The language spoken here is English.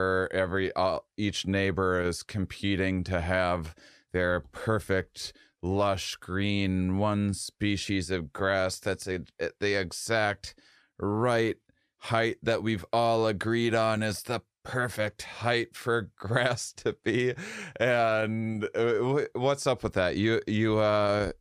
Every all, each neighbor is competing to have. They're perfect, lush green. One species of grass that's a, at the exact right height that we've all agreed on is the perfect height for grass to be. And uh, what's up with that? You, you, uh,